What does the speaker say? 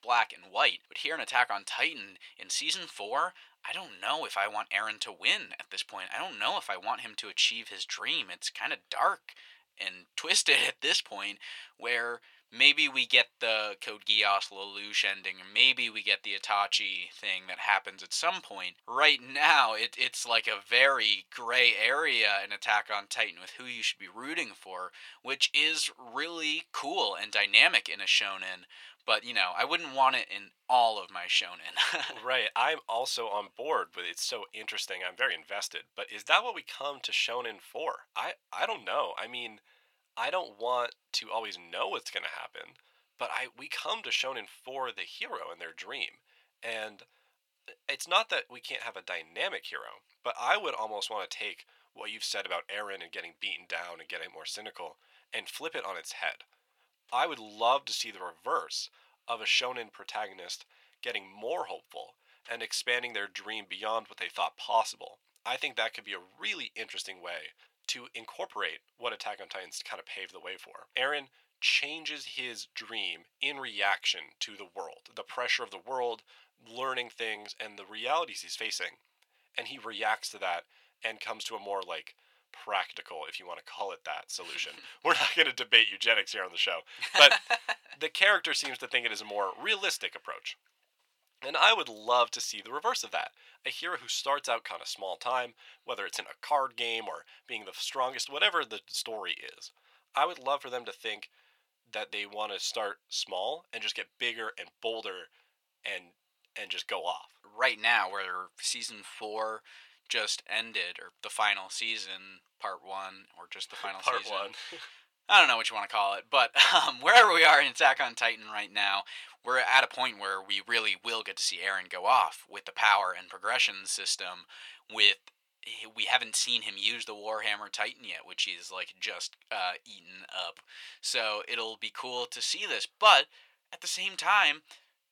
black and white but here in attack on titan in season 4 i don't know if i want eren to win at this point i don't know if i want him to achieve his dream it's kind of dark and twisted at this point where Maybe we get the Code Geass Lelouch ending. Maybe we get the Atachi thing that happens at some point. Right now, it, it's like a very gray area in Attack on Titan with who you should be rooting for, which is really cool and dynamic in a shounen. But you know, I wouldn't want it in all of my shounen. right. I'm also on board with it's so interesting. I'm very invested. But is that what we come to shounen for? I I don't know. I mean, I don't want to always know what's going to happen but I, we come to shonen for the hero and their dream and it's not that we can't have a dynamic hero but i would almost want to take what you've said about aaron and getting beaten down and getting more cynical and flip it on its head i would love to see the reverse of a shonen protagonist getting more hopeful and expanding their dream beyond what they thought possible i think that could be a really interesting way to incorporate what attack on titans kind of pave the way for aaron changes his dream in reaction to the world the pressure of the world learning things and the realities he's facing and he reacts to that and comes to a more like practical if you want to call it that solution we're not going to debate eugenics here on the show but the character seems to think it is a more realistic approach and I would love to see the reverse of that. A hero who starts out kind of small time, whether it's in a card game or being the strongest, whatever the story is, I would love for them to think that they wanna start small and just get bigger and bolder and and just go off. Right now, where season four just ended, or the final season, part one or just the final part season. Part one. I don't know what you want to call it, but um, wherever we are in Attack on Titan right now we're at a point where we really will get to see aaron go off with the power and progression system with we haven't seen him use the warhammer titan yet which he's like just uh, eaten up so it'll be cool to see this but at the same time